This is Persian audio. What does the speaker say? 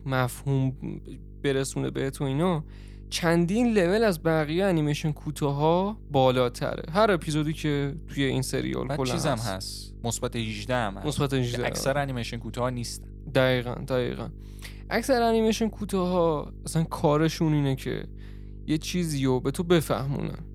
مفهوم برسونه به تو اینا چندین لول از بقیه انیمیشن کوتاه بالاتره هر اپیزودی که توی این سریال کلا چیزم هست مثبت 18 هم هست 18 اکثر انیمیشن کوتاه نیست دقیقاً دقیقاً اکثر انیمیشن کوتاه ها اصلا کارشون اینه که یه چیزی رو به تو بفهمونم